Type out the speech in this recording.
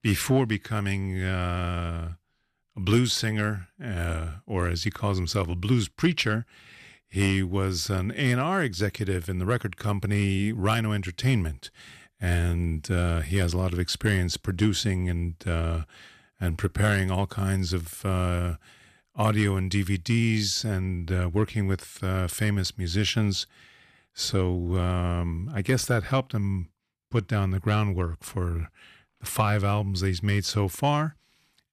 before becoming uh, a blues singer, uh, or as he calls himself, a blues preacher, he was an A and R executive in the record company Rhino Entertainment, and uh, he has a lot of experience producing and uh, and preparing all kinds of uh, audio and DVDs and uh, working with uh, famous musicians. So um, I guess that helped him put down the groundwork for five albums that he's made so far